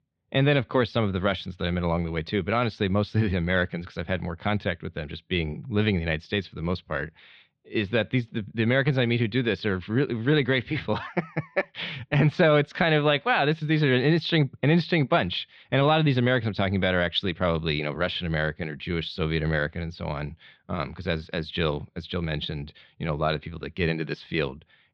And then, of course, some of the Russians that I met along the way, too. But honestly, mostly the Americans, because I've had more contact with them just being living in the United States for the most part. Is that these the, the Americans I meet who do this are really really great people. and so it's kind of like, wow, this is these are an interesting an interesting bunch. And a lot of these Americans I'm talking about are actually probably, you know, Russian American or Jewish Soviet American and so on. because um, as as Jill as Jill mentioned, you know, a lot of people that get into this field